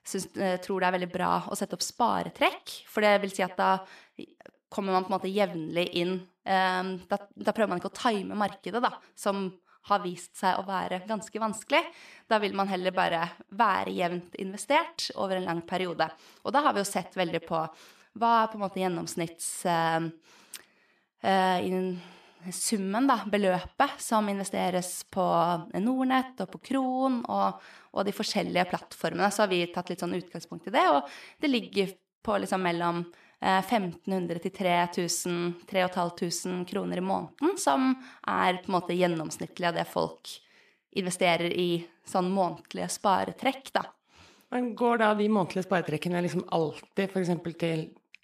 synes, uh, tror det er veldig bra å sette opp sparetrekk, for det vil si at da kommer man på en måte jevnlig inn. Da, da prøver man ikke å time markedet, da, som har vist seg å være ganske vanskelig. Da vil man heller bare være jevnt investert over en lang periode. Og da har vi jo sett veldig på hva er på en måte gjennomsnitts uh, uh, Summen, da. Beløpet som investeres på EnorNet og på Kron og, og de forskjellige plattformene. Så har vi tatt litt sånn utgangspunkt i det, og det ligger på liksom mellom 1500 til 3000, 3500 kroner i måneden, som er på en måte gjennomsnittlig av det folk investerer i sånn månedlige sparetrekk, da. Men går da de månedlige sparetrekkene liksom alltid f.eks. til